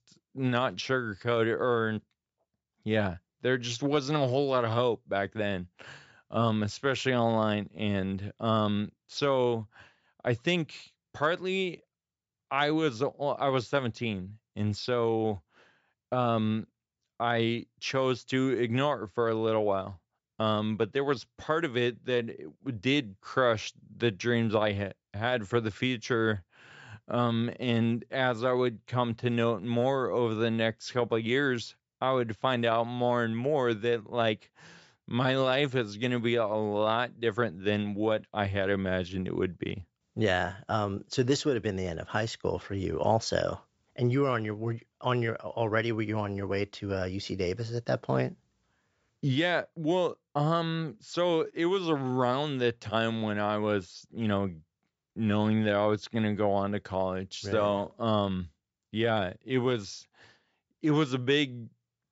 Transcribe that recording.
not sugarcoated or yeah there just wasn't a whole lot of hope back then um, especially online and um, so i think partly i was i was 17 and so um, i chose to ignore for a little while um, but there was part of it that did crush the dreams i ha- had for the future um, and as i would come to note more over the next couple of years I would find out more and more that like my life is going to be a lot different than what I had imagined it would be. Yeah. Um. So this would have been the end of high school for you, also, and you were on your were you on your already were you on your way to uh, UC Davis at that point? Yeah. Well. Um. So it was around the time when I was, you know, knowing that I was going to go on to college. Really? So. Um. Yeah. It was. It was a big.